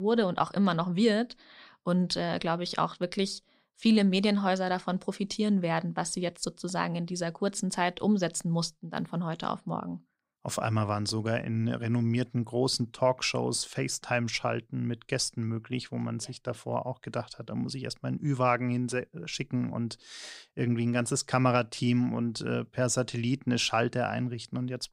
und auch immer noch wird. Und äh, glaube ich, auch wirklich viele Medienhäuser davon profitieren werden, was sie jetzt sozusagen in dieser kurzen Zeit umsetzen mussten, dann von heute auf morgen. Auf einmal waren sogar in renommierten großen Talkshows FaceTime-Schalten mit Gästen möglich, wo man ja. sich davor auch gedacht hat, da muss ich erstmal einen Ü-Wagen hinschicken und irgendwie ein ganzes Kamerateam und äh, per Satellit eine Schalte einrichten. Und jetzt